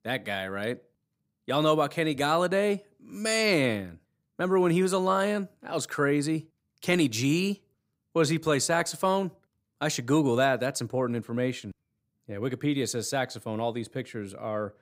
that guy, right? Y'all know about Kenny Galladay? Man, remember when he was a lion? That was crazy. Kenny G. What, does he play saxophone? I should Google that. That's important information. Yeah, Wikipedia says saxophone. All these pictures are